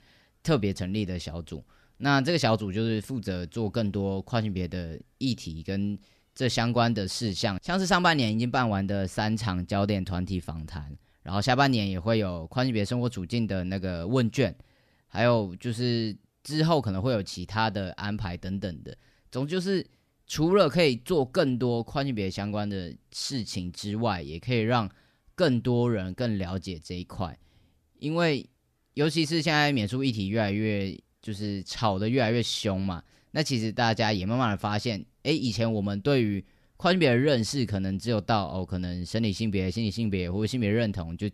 特别成立的小组。那这个小组就是负责做更多跨性的议题跟。这相关的事项，像是上半年已经办完的三场焦点团体访谈，然后下半年也会有宽性别生活处境的那个问卷，还有就是之后可能会有其他的安排等等的。总就是除了可以做更多宽性别相关的事情之外，也可以让更多人更了解这一块，因为尤其是现在免受议题越来越就是吵得越来越凶嘛，那其实大家也慢慢的发现。诶，以前我们对于跨性别的认识可能只有到哦，可能生理性别、心理性别或者性别认同就